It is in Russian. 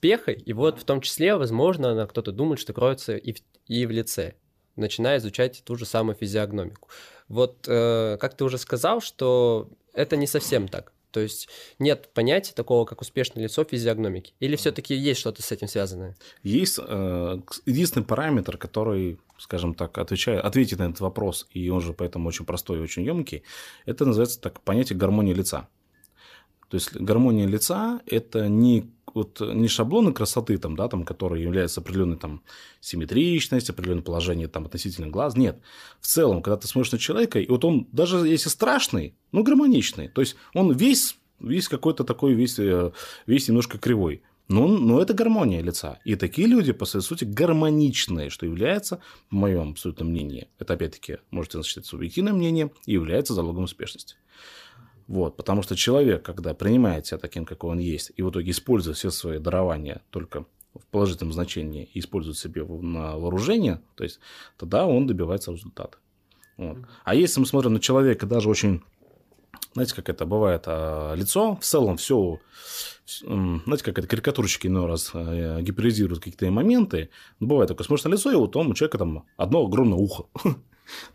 и вот в том числе, возможно, она, кто-то думает, что кроется и в, и в лице, начиная изучать ту же самую физиогномику. Вот как ты уже сказал, что это не совсем так. То есть нет понятия такого, как успешное лицо в физиогномике. Или а. все-таки есть что-то с этим связанное? Есть э, единственный параметр, который, скажем так, отвечает, ответит на этот вопрос, и он же поэтому очень простой и очень емкий это называется так понятие гармонии лица. То есть гармония лица – это не, вот, не шаблоны красоты, там, да, там, которые являются определенной там, симметричностью, определенное положением там, относительно глаз. Нет. В целом, когда ты смотришь на человека, и вот он даже если страшный, но ну, гармоничный. То есть он весь, весь какой-то такой, весь, весь немножко кривой. Но, но это гармония лица. И такие люди, по своей сути, гармоничные, что является, в моем абсолютном мнении, это опять-таки, можете считать субъективным мнением, и является залогом успешности. Вот, потому что человек, когда принимает себя таким, как он есть, и в итоге использует все свои дарования только в положительном значении, и использует себе на вооружение, то есть тогда он добивается результата. Вот. Mm-hmm. А если мы смотрим на человека, даже очень... Знаете, как это бывает, лицо в целом все, знаете, как это карикатурщики но раз гиперизируют какие-то моменты, бывает такое, смотришь на лицо, и вот он, у человека там одно огромное ухо,